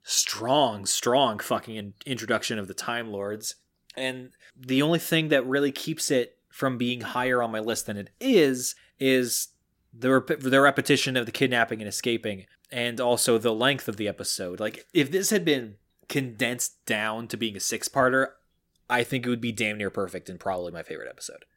Strong, strong fucking in- introduction of the Time Lords. And the only thing that really keeps it from being higher on my list than it is is the, rep- the repetition of the kidnapping and escaping, and also the length of the episode. Like, if this had been condensed down to being a six-parter, I think it would be damn near perfect and probably my favorite episode.